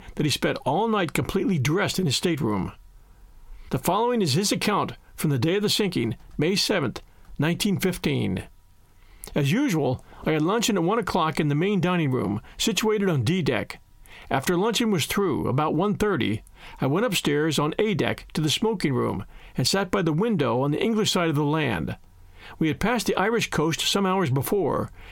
that he spent all night completely dressed in his stateroom. The following is his account from the day of the sinking, May seventh, nineteen fifteen. As usual, I had luncheon at one o'clock in the main dining room, situated on D deck. After luncheon was through, about one thirty, I went upstairs on A deck to the smoking room and sat by the window on the English side of the land. We had passed the Irish coast some hours before